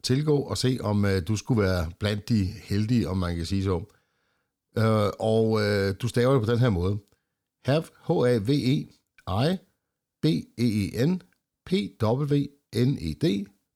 tilgå og se, om du skulle være blandt de heldige, om man kan sige så. og du staver det på den her måde. Have h a v e i b e e n p w n e -D.